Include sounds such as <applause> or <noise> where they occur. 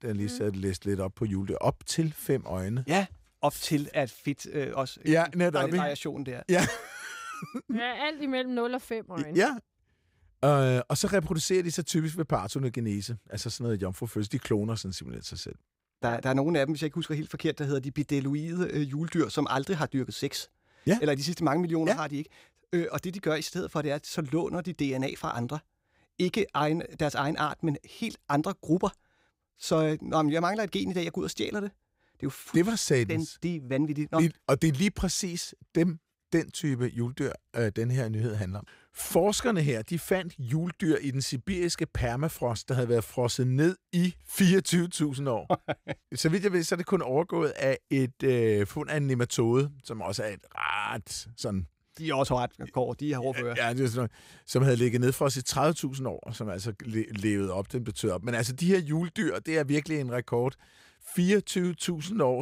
da jeg lige mm. sad og læste lidt op på jule. Op til fem øjne. Ja, op til at fit øh, også. Øh, ja, netop. Der er variation der. Ja. Ja, alt imellem 0 og 5 og Ja, øh, og så reproducerer de så typisk ved genese Altså sådan noget først de kloner simpelthen sig selv. Der, der er nogle af dem, hvis jeg ikke husker helt forkert, der hedder de bideloide øh, juledyr, som aldrig har dyrket sex. Ja. Eller de sidste mange millioner ja. har de ikke. Øh, og det de gør i stedet for, det er, at så låner de DNA fra andre. Ikke egen, deres egen art, men helt andre grupper. Så, jamen, øh, jeg mangler et gen i dag, jeg går ud og stjæler det. Det er jo fuldstændig det var vanvittigt. Nå, de, og det er lige præcis dem den type juldyr, øh, den her nyhed handler om. Forskerne her, de fandt juldyr i den sibiriske permafrost, der havde været frosset ned i 24.000 år. <laughs> så vidt jeg ved, så er det kun overgået af et øh, fund af en nematode, som også er ret. De er også ret korte, de har hårdt Ja, ja er sådan, noget, som havde ligget ned for os i 30.000 år, som altså le- levede op, den blev op. Men altså, de her juldyr, det er virkelig en rekord. 24.000